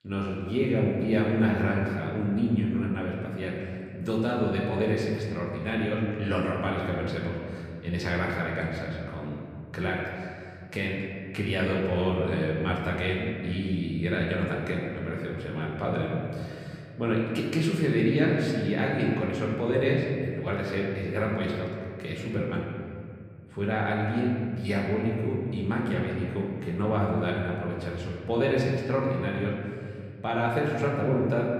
nos llega un día una granja, un niño en una nave espacial, dotado de poderes extraordinarios, lo normal es que pensemos en esa granja de Kansas, con Clark Kent, criado por Martha Kent, y era Jonathan Kent, me parece como se llama el padre, ¿no? Bueno, ¿qué, ¿qué sucedería si alguien con esos poderes, en lugar de ser el gran Boy Scout que es Superman, fuera alguien diabólico y maquiavélico que no va a dudar en aprovechar esos poderes extraordinarios para hacer su santa voluntad